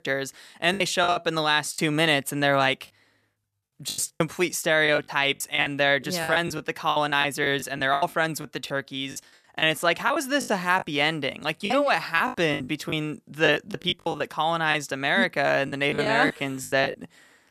And they show up in the last two minutes and they're like just complete stereotypes. And they're just friends with the colonizers and they're all friends with the turkeys and it's like how is this a happy ending like you know and what happened between the, the people that colonized america and the native yeah. americans that